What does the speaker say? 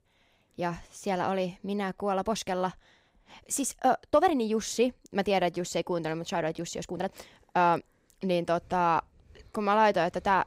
ja siellä oli minä kuolla poskella. Siis toverini Jussi, mä tiedän, että Jussi ei kuuntele, mutta Shadow Jussi, jos kuuntelet, niin tota, kun mä laitoin, että tää,